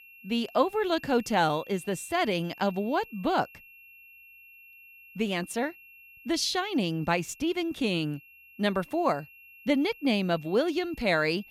The Overlook Hotel is the setting of what book? The answer? The Shining by Stephen King. Number four. The nickname of William Perry,